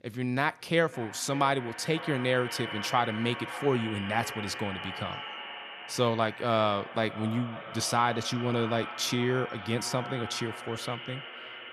If you're not careful, somebody will take your narrative and try to make it for you. And that's what it's going to become so like uh, like when you decide that you want to like cheer against something or cheer for something